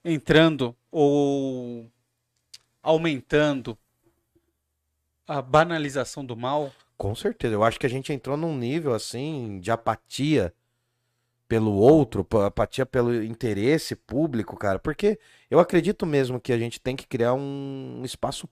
entrando ou aumentando a banalização do mal? Com certeza, eu acho que a gente entrou num nível assim de apatia. Pelo outro, p- apatia pelo interesse público, cara. Porque eu acredito mesmo que a gente tem que criar um espaço